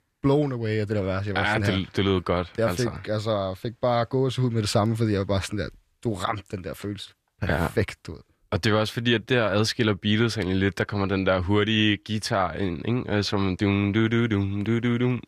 blown away af det der vers. Jeg var ja, sådan det, det lød godt. Jeg fik, altså. gået altså, fik bare gå ud med det samme, fordi jeg var bare sådan der, du ramte den der følelse. Perfekt, ud ja. Og det er også fordi, at der adskiller Beatles egentlig lidt. Der kommer den der hurtige guitar ind, ikke? som... du du du du du du du